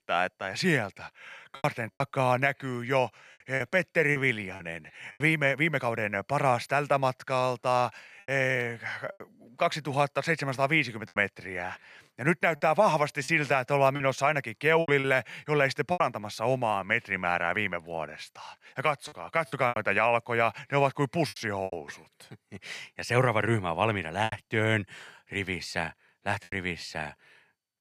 että ja sieltä kaarten takaa näkyy jo Petteri Viljanen, viime, viime, kauden paras tältä matkalta, 2750 metriä. Ja nyt näyttää vahvasti siltä, että ollaan menossa ainakin keulille, jolleisten sitten parantamassa omaa metrimäärää viime vuodesta. Ja katsokaa, katsokaa noita jalkoja, ne ovat kuin pussihousut. Ja seuraava ryhmä on valmiina lähtöön, rivissä, lähtörivissä,